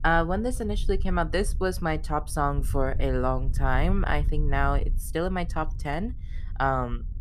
when this initially came out, this was my top song for a long time. I think now it's still in my top 10. Um,